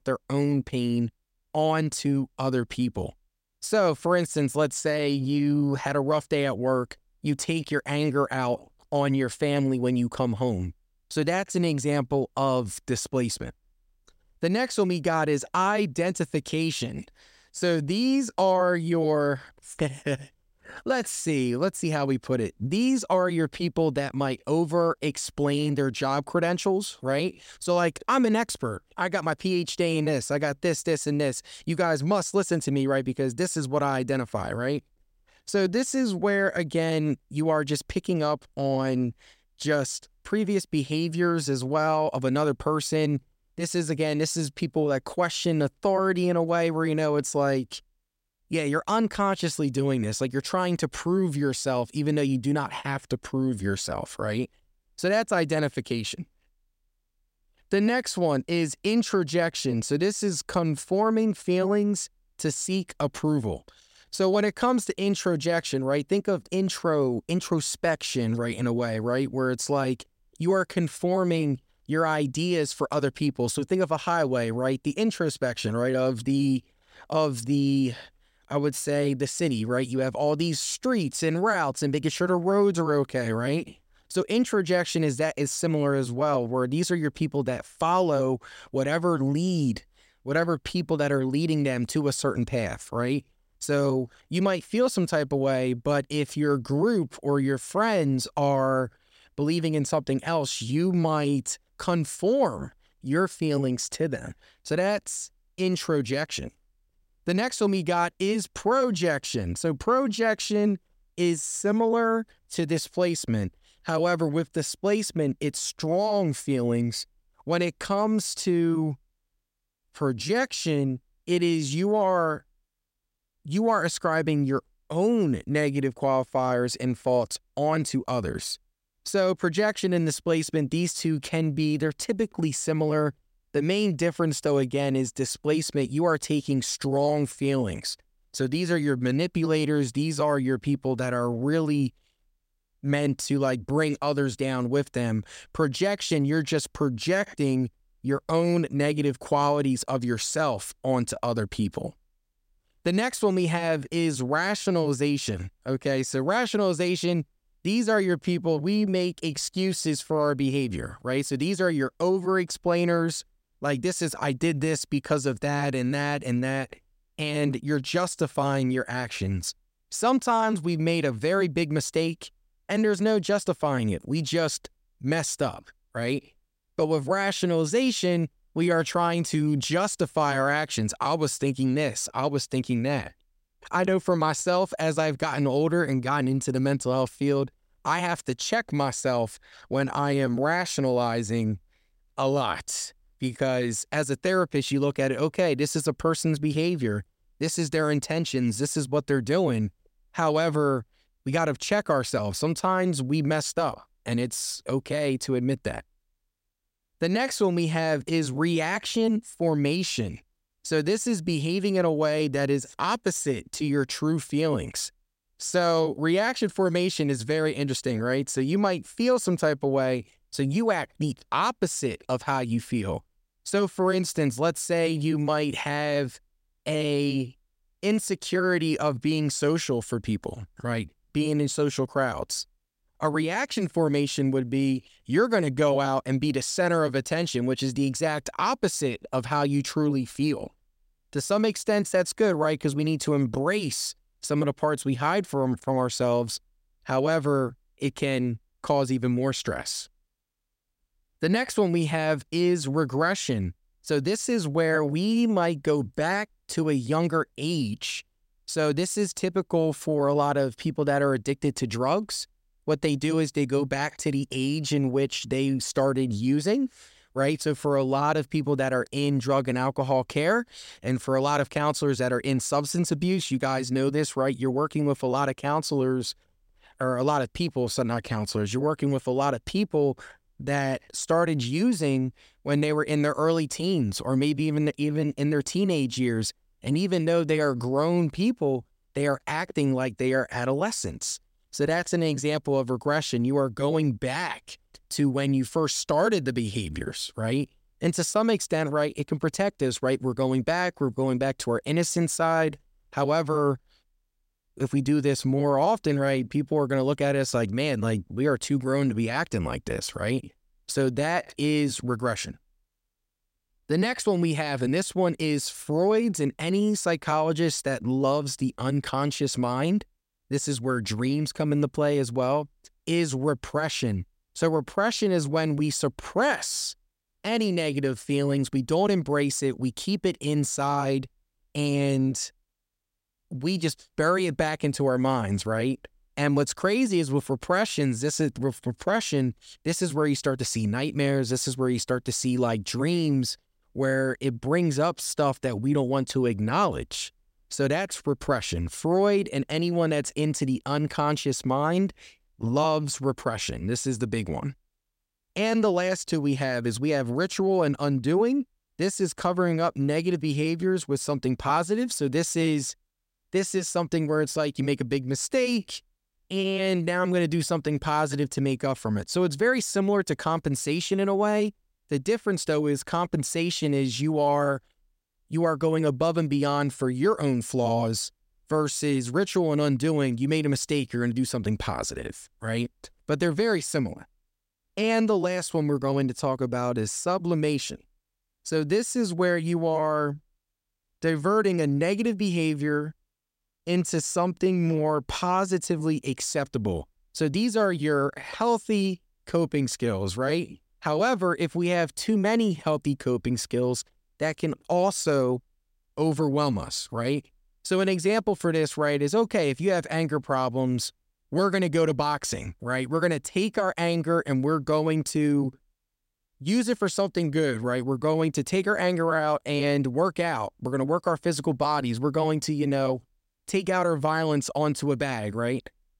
their own pain onto other people. So, for instance, let's say you had a rough day at work, you take your anger out on your family when you come home. So, that's an example of displacement. The next one we got is identification. So these are your, let's see, let's see how we put it. These are your people that might over explain their job credentials, right? So, like, I'm an expert. I got my PhD in this. I got this, this, and this. You guys must listen to me, right? Because this is what I identify, right? So, this is where, again, you are just picking up on just previous behaviors as well of another person this is again this is people that question authority in a way where you know it's like yeah you're unconsciously doing this like you're trying to prove yourself even though you do not have to prove yourself right so that's identification the next one is introjection so this is conforming feelings to seek approval so when it comes to introjection right think of intro introspection right in a way right where it's like you are conforming your ideas for other people. So think of a highway, right? The introspection, right? Of the, of the, I would say the city, right? You have all these streets and routes and making sure the roads are okay, right? So introjection is that is similar as well, where these are your people that follow whatever lead, whatever people that are leading them to a certain path, right? So you might feel some type of way, but if your group or your friends are believing in something else, you might, conform your feelings to them so that's introjection the next one we got is projection so projection is similar to displacement however with displacement it's strong feelings when it comes to projection it is you are you are ascribing your own negative qualifiers and faults onto others so, projection and displacement, these two can be, they're typically similar. The main difference, though, again, is displacement, you are taking strong feelings. So, these are your manipulators. These are your people that are really meant to like bring others down with them. Projection, you're just projecting your own negative qualities of yourself onto other people. The next one we have is rationalization. Okay. So, rationalization. These are your people, we make excuses for our behavior, right? So these are your over explainers. Like, this is, I did this because of that and that and that. And you're justifying your actions. Sometimes we've made a very big mistake and there's no justifying it. We just messed up, right? But with rationalization, we are trying to justify our actions. I was thinking this, I was thinking that. I know for myself, as I've gotten older and gotten into the mental health field, I have to check myself when I am rationalizing a lot. Because as a therapist, you look at it, okay, this is a person's behavior, this is their intentions, this is what they're doing. However, we got to check ourselves. Sometimes we messed up, and it's okay to admit that. The next one we have is reaction formation. So this is behaving in a way that is opposite to your true feelings. So reaction formation is very interesting, right? So you might feel some type of way so you act the opposite of how you feel. So for instance, let's say you might have a insecurity of being social for people, right? Being in social crowds. A reaction formation would be you're going to go out and be the center of attention, which is the exact opposite of how you truly feel. To some extent, that's good, right? Because we need to embrace some of the parts we hide from, from ourselves. However, it can cause even more stress. The next one we have is regression. So, this is where we might go back to a younger age. So, this is typical for a lot of people that are addicted to drugs. What they do is they go back to the age in which they started using, right? So for a lot of people that are in drug and alcohol care, and for a lot of counselors that are in substance abuse, you guys know this, right? You're working with a lot of counselors or a lot of people, so not counselors, you're working with a lot of people that started using when they were in their early teens or maybe even the, even in their teenage years. And even though they are grown people, they are acting like they are adolescents. So, that's an example of regression. You are going back to when you first started the behaviors, right? And to some extent, right, it can protect us, right? We're going back, we're going back to our innocent side. However, if we do this more often, right, people are going to look at us like, man, like we are too grown to be acting like this, right? So, that is regression. The next one we have, and this one is Freud's and any psychologist that loves the unconscious mind. This is where dreams come into play as well is repression. So repression is when we suppress any negative feelings, we don't embrace it, we keep it inside and we just bury it back into our minds, right? And what's crazy is with repressions, this is with repression, this is where you start to see nightmares, this is where you start to see like dreams where it brings up stuff that we don't want to acknowledge so that's repression freud and anyone that's into the unconscious mind loves repression this is the big one and the last two we have is we have ritual and undoing this is covering up negative behaviors with something positive so this is this is something where it's like you make a big mistake and now i'm gonna do something positive to make up from it so it's very similar to compensation in a way the difference though is compensation is you are you are going above and beyond for your own flaws versus ritual and undoing. You made a mistake. You're going to do something positive, right? But they're very similar. And the last one we're going to talk about is sublimation. So, this is where you are diverting a negative behavior into something more positively acceptable. So, these are your healthy coping skills, right? However, if we have too many healthy coping skills, that can also overwhelm us, right? So, an example for this, right, is okay, if you have anger problems, we're going to go to boxing, right? We're going to take our anger and we're going to use it for something good, right? We're going to take our anger out and work out. We're going to work our physical bodies. We're going to, you know, take out our violence onto a bag, right?